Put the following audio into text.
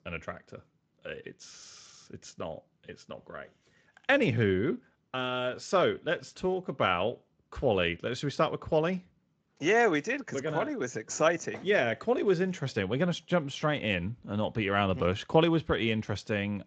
and a tractor it's it's not it's not great anywho uh so let's talk about quali let's should we start with quali yeah, we did because gonna... quali was exciting. Yeah, quali was interesting. We're going to sh- jump straight in and not beat you around the bush. Mm-hmm. Quali was pretty interesting.